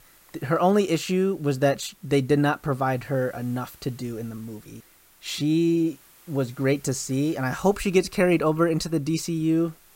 Her only issue was that she, they did not provide her enough to do in the movie. She was great to see, and I hope she gets carried over into the DCU,